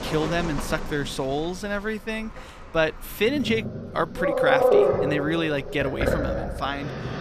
kill them and suck their souls and everything. But Finn and Jake are pretty crafty, and they really like get away from him and find.